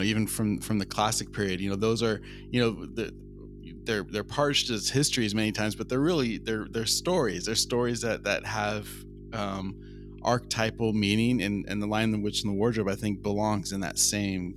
even from from the classic period you know those are you know the, they're they're parched as histories many times but they're really they're they're stories they're stories that that have um archetypal meaning and in, and in the line in which in the wardrobe i think belongs in that same